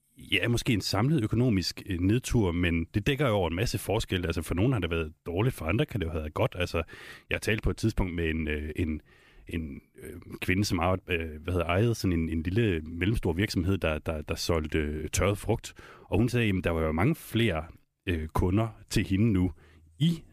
ja, måske en samlet økonomisk nedtur, men det dækker jo over en masse forskel. Altså, for nogle har det været dårligt, for andre kan det jo have været godt. Altså, jeg har talt på et tidspunkt med en, en, en, en kvinde, som arbejde, hvad hedder, ejede sådan en, en lille mellemstor virksomhed, der der, der, der, solgte tørret frugt. Og hun sagde, at der var jo mange flere kunder til hende nu i